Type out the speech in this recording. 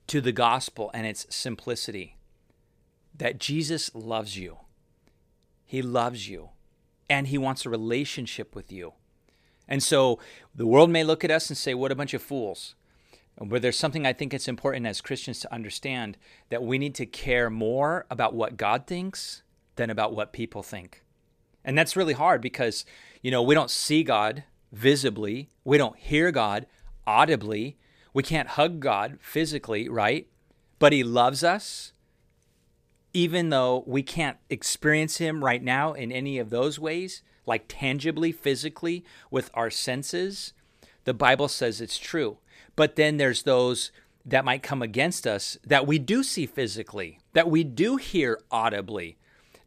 to the gospel and its simplicity that Jesus loves you. He loves you, and He wants a relationship with you. And so the world may look at us and say, What a bunch of fools but there's something i think it's important as christians to understand that we need to care more about what god thinks than about what people think and that's really hard because you know we don't see god visibly we don't hear god audibly we can't hug god physically right but he loves us even though we can't experience him right now in any of those ways like tangibly physically with our senses the bible says it's true but then there's those that might come against us that we do see physically, that we do hear audibly,